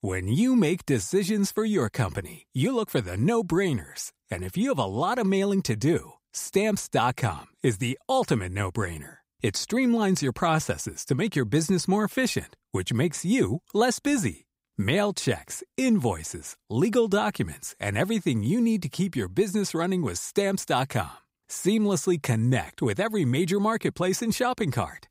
When you make decisions for your company, you look for the no brainers. And if you have a lot of mailing to do, Stamps.com is the ultimate no brainer. It streamlines your processes to make your business more efficient, which makes you less busy. Mail checks, invoices, legal documents, and everything you need to keep your business running with Stamps.com seamlessly connect with every major marketplace and shopping cart.